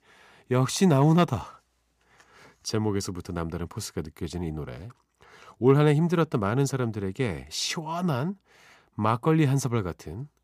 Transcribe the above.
역시 나훈하다. 제목에서부터 남다른 포스가 느껴지는 이 노래. 올 한해 힘들었던 많은 사람들에게 시원한 막걸리 한서벌 같은